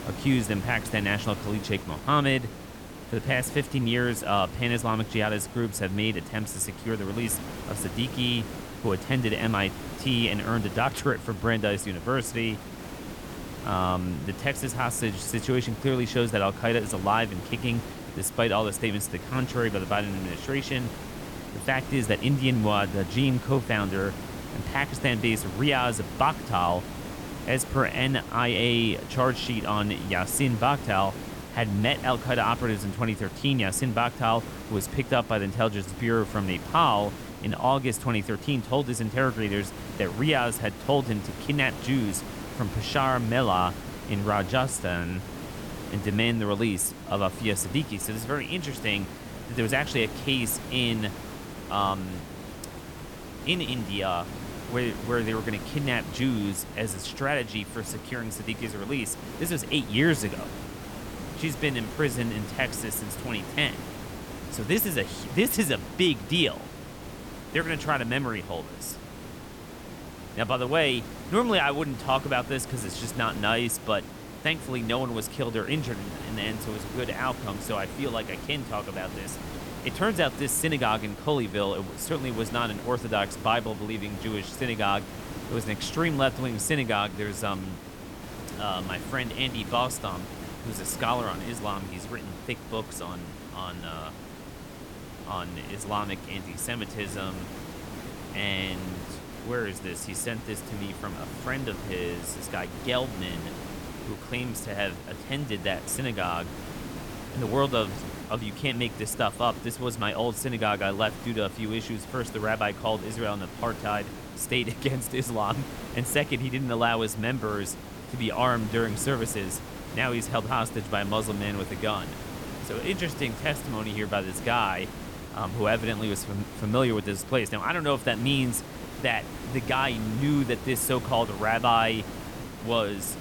accused in Pakistan National Khalid Sheikh Mohammed for the past 15 years uh, pan-islamic jihadist groups have made attempts to secure the release of sadiqi who attended mit and earned a doctorate from brandeis university um, the texas hostage situation clearly shows that al-qaeda is alive and kicking despite all the statements to the contrary by the biden administration the fact is that indian waadahine co-founder and pakistan-based riaz bakhtal as per nia charge sheet on yasin bakhtal had met al-Qaeda operatives in 2013. Yasin Bakhtal, who was picked up by the Intelligence Bureau from Nepal in August 2013, told his interrogators that Riyaz had told him to kidnap Jews from Peshar Mela in Rajasthan and demand the release of Afia Siddiqui. So this is very interesting that there was actually a case in, um, in India where, where they were going to kidnap Jews as a strategy for securing Siddiqui's release. This was eight years ago. She's been in prison in Texas since 2010. So, this is a, this is a big deal. They're going to try to memory hole this. Now, by the way, normally I wouldn't talk about this because it's just not nice, but thankfully no one was killed or injured in, in the end. So, it was a good outcome. So, I feel like I can talk about this. It turns out this synagogue in Coleyville certainly was not an Orthodox, Bible believing Jewish synagogue, it was an extreme left wing synagogue. There's um, uh, my friend Andy Bostom. Who's a scholar on Islam? He's written thick books on, on, uh, on Islamic anti Semitism. And where is this? He sent this to me from a friend of his, this guy Gelbman, who claims to have attended that synagogue. In the world of, of you can't make this stuff up, this was my old synagogue I left due to a few issues. First, the rabbi called Israel an apartheid state against Islam. And second, he didn't allow his members to be armed during services. Now he's held hostage by a Muslim man with a gun. So, interesting testimony here by this guy um, who evidently was fam- familiar with this place. Now, I don't know if that means that the guy knew that this so called rabbi was